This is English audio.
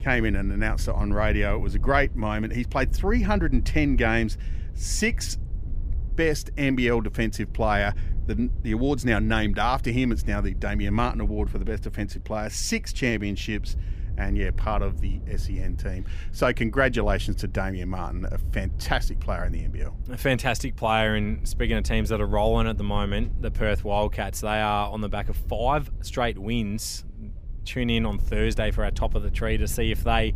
Came in and announced it on radio. It was a great moment. He's played 310 games, six best NBL defensive player. The the awards now named after him. It's now the Damian Martin Award for the best defensive player. Six championships, and yeah, part of the SEN team. So congratulations to Damian Martin, a fantastic player in the NBL. A fantastic player. And speaking of teams that are rolling at the moment, the Perth Wildcats. They are on the back of five straight wins. Tune in on Thursday for our top of the tree to see if they